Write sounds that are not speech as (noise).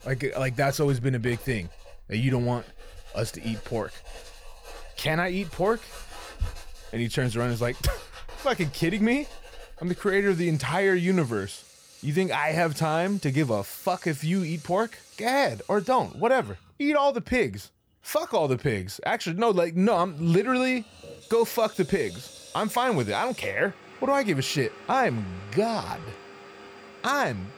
Like like that's always been a big thing. That you don't want us to eat pork. Can I eat pork? And he turns around and is like, (laughs) you fucking kidding me? I'm the creator of the entire universe. You think I have time to give a fuck if you eat pork? Go ahead. Or don't, whatever. Eat all the pigs. Fuck all the pigs. Actually, no, like, no, I'm literally go fuck the pigs. I'm fine with it. I don't care. What do I give a shit? I'm God. I'm